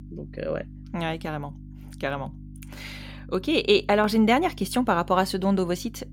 euh, Oui, ouais, carrément carrément. Ok, et alors j'ai une dernière question par rapport à ce don d'ovocytes.